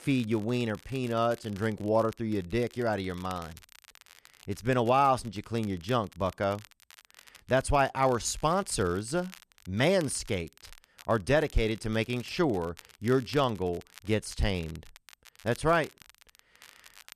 feed your wiener peanuts and drink water through your dick. You're out of your mind. It's been a while since you cleaned your junk, bucko. That's why our sponsors Manscaped. Are dedicated to making sure your jungle gets tamed. That's right.